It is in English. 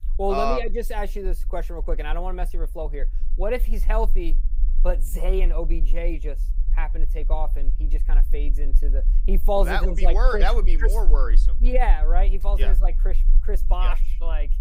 well let um, me I just ask you this question real quick and i don't want to mess you with flow here what if he's healthy but zay and obj just happen to take off and he just kind of fades into the he falls well, that into the like, wor- that would be more worrisome chris, yeah right he falls yeah. into his, like chris chris bosch yeah. like